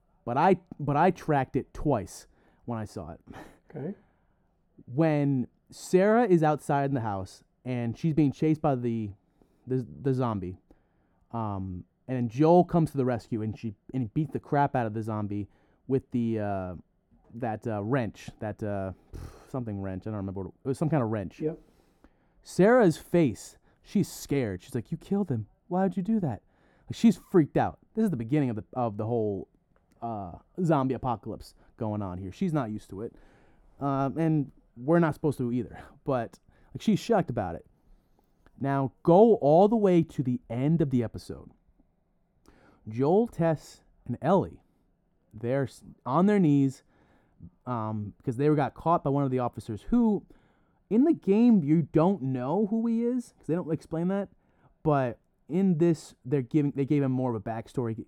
but I but I tracked it twice when i saw it okay when sarah is outside in the house and she's being chased by the the, the zombie um, and then joel comes to the rescue and she and he beat the crap out of the zombie with the uh, that uh, wrench that uh, something wrench i don't remember what it was. it was some kind of wrench Yep. sarah's face she's scared she's like you killed him why'd you do that like she's freaked out this is the beginning of the of the whole uh, zombie apocalypse going on here she's not used to it um, and we're not supposed to either but like she's shocked about it now go all the way to the end of the episode joel tess and ellie they're on their knees because um, they were got caught by one of the officers who in the game you don't know who he is because they don't explain that but in this they're giving they gave him more of a backstory